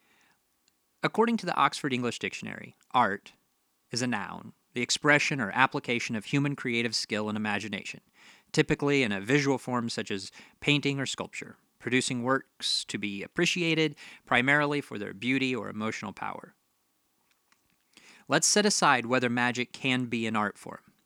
According to the Oxford English Dictionary, art is a noun, the expression or application of human creative skill and imagination, typically in a visual form such as painting or sculpture, producing works to be appreciated primarily for their beauty or emotional power. Let's set aside whether magic can be an art form.